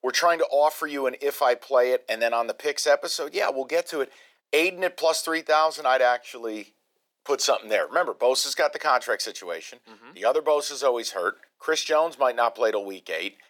We're trying to offer you an if I play it. And then on the picks episode, yeah, we'll get to it. Aiden it plus 3,000, I'd actually. Put something there. Remember, Bosa's got the contract situation. Mm-hmm. The other Bosa's always hurt. Chris Jones might not play till week eight.